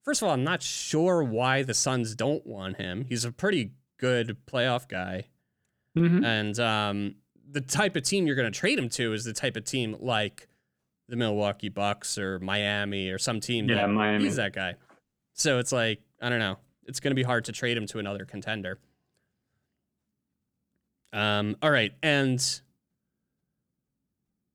first of all, I'm not sure why the Suns don't want him. He's a pretty good playoff guy, mm-hmm. and um, the type of team you're going to trade him to is the type of team like the Milwaukee Bucks or Miami or some team. Yeah, that Miami. Is that guy. So it's like I don't know. It's going to be hard to trade him to another contender. Um, all right, and